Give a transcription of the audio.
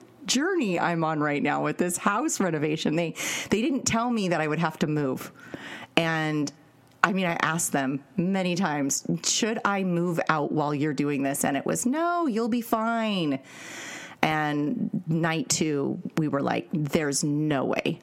journey i'm on right now with this house renovation they they didn't tell me that i would have to move and i mean i asked them many times should i move out while you're doing this and it was no you'll be fine and night two we were like there's no way